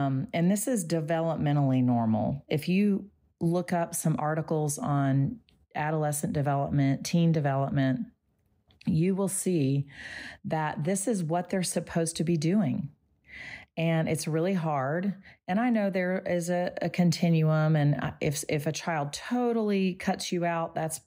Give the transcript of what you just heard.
and this is developmentally normal. If you look up some articles on adolescent development, teen development, you will see that this is what they're supposed to be doing, and it's really hard. And I know there is a, a continuum, and if if a child totally cuts you out, that's